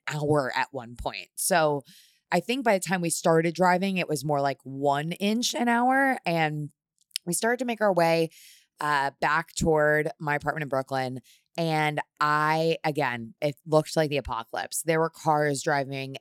hour at one point. So I think by the time we started driving, it was more like one inch an hour. And we started to make our way uh, back toward my apartment in Brooklyn. And I, again, it looked like the apocalypse. There were cars driving